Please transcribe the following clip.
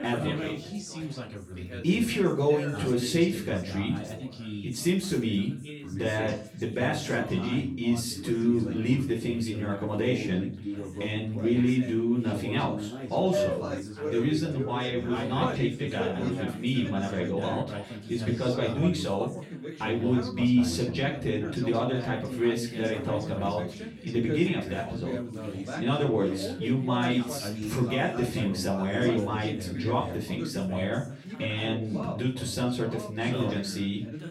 advocate. If you're going to a safe country, it seems to me that the best strategy is to leave the things in your accommodation and really do nothing else. Also, the reason why I would not take the valuables with me whenever I go out is because by doing so, I would be subjected to the other type of risk that I talked about in the beginning of the episode in other words you might forget the thing somewhere you might drop the thing somewhere and due to some sort of negligency